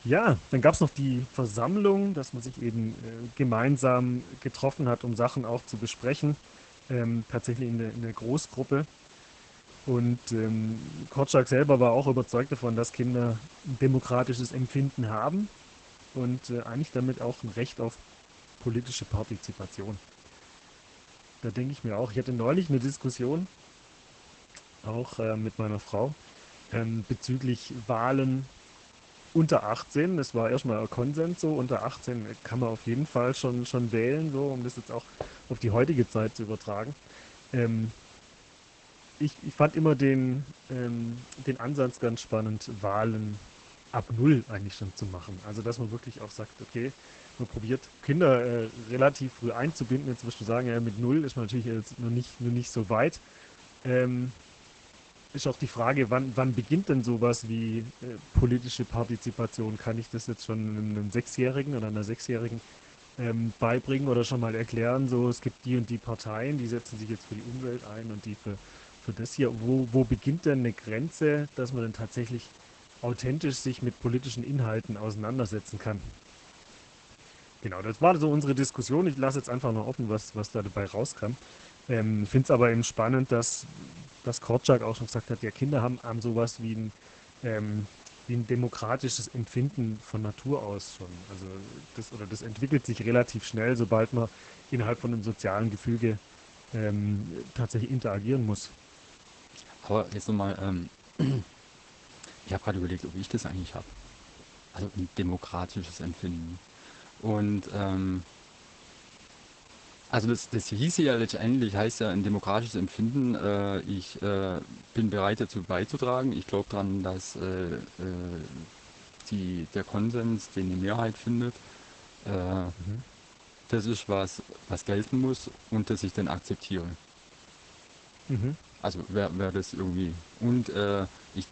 Ja, dann gab es noch die Versammlung, dass man sich eben äh, gemeinsam getroffen hat, um Sachen auch zu besprechen, ähm, tatsächlich in der, in der Großgruppe. Und ähm, Korczak selber war auch überzeugt davon, dass Kinder ein demokratisches Empfinden haben und äh, eigentlich damit auch ein Recht auf politische Partizipation. Da denke ich mir auch, ich hatte neulich eine Diskussion, auch äh, mit meiner Frau, ähm, bezüglich Wahlen unter 18. Das war erstmal Konsens. So, unter 18 kann man auf jeden Fall schon, schon wählen, so um das jetzt auch auf die heutige Zeit zu übertragen. Ähm, ich, ich fand immer den, ähm, den Ansatz ganz spannend: Wahlen. Ab null eigentlich schon zu machen. Also dass man wirklich auch sagt, okay, man probiert Kinder äh, relativ früh einzubinden, jetzt wirst du sagen, ja, mit null ist man natürlich jetzt noch nicht, noch nicht so weit. Ähm, ist auch die Frage, wann, wann beginnt denn sowas wie äh, politische Partizipation? Kann ich das jetzt schon einem, einem Sechsjährigen oder einer Sechsjährigen ähm, beibringen oder schon mal erklären? So, es gibt die und die Parteien, die setzen sich jetzt für die Umwelt ein und die für, für das hier. Wo, wo beginnt denn eine Grenze, dass man denn tatsächlich Authentisch sich mit politischen Inhalten auseinandersetzen kann. Genau, das war so unsere Diskussion. Ich lasse jetzt einfach mal offen, was, was da dabei rauskam. Ich ähm, finde es aber eben spannend, dass, dass Kortschak auch schon gesagt hat: Ja, Kinder haben so sowas wie ein, ähm, wie ein demokratisches Empfinden von Natur aus schon. Also das oder das entwickelt sich relativ schnell, sobald man innerhalb von einem sozialen Gefüge ähm, tatsächlich interagieren muss. Aber jetzt nochmal, ähm ich habe gerade überlegt, ob ich das eigentlich habe. Also ein demokratisches Empfinden. Und, ähm, also das, das hieße ja letztendlich, heißt ja ein demokratisches Empfinden, äh, ich äh, bin bereit dazu beizutragen, ich glaube daran, dass äh, äh, die, der Konsens, den die Mehrheit findet, äh, mhm. das ist was, was gelten muss und das ich dann akzeptiere. Mhm. Also wer, wer das irgendwie... Und äh, ich